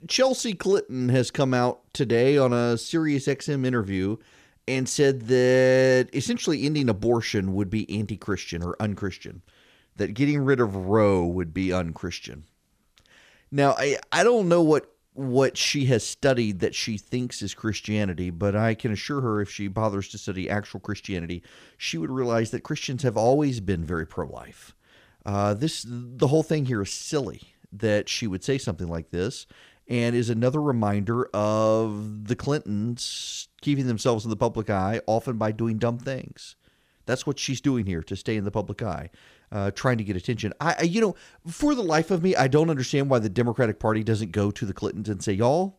chelsea clinton has come out today on a serious x-m interview and said that essentially ending abortion would be anti-Christian or un That getting rid of Roe would be unchristian. Now, I I don't know what what she has studied that she thinks is Christianity, but I can assure her if she bothers to study actual Christianity, she would realize that Christians have always been very pro-life. Uh, this the whole thing here is silly that she would say something like this. And is another reminder of the Clintons keeping themselves in the public eye, often by doing dumb things. That's what she's doing here to stay in the public eye, uh, trying to get attention. I, you know, for the life of me, I don't understand why the Democratic Party doesn't go to the Clintons and say, "Y'all